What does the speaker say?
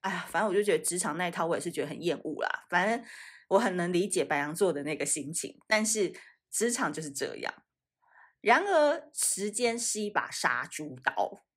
哎呀，反正我就觉得职场那一套我也是觉得很厌恶啦。反正我很能理解白羊座的那个心情，但是职场就是这样。然而，时间是一把杀猪刀